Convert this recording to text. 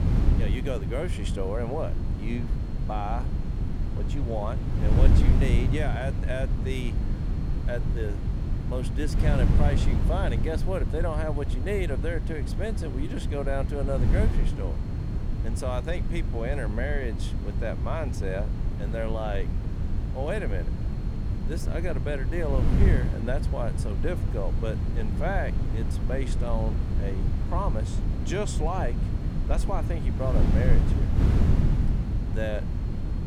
you know, you go to the grocery store and what? You buy what you want and what you need. Yeah, at at the at the most discounted price you can find. And guess what? If they don't have what you need or they're too expensive, well you just go down to another grocery store. And so I think people enter marriage with that mindset and they're like, Well, wait a minute. This I got a better deal over here, and that's why it's so difficult. But in fact, it's based on a promise just like that's why I think he brought up marriage here. That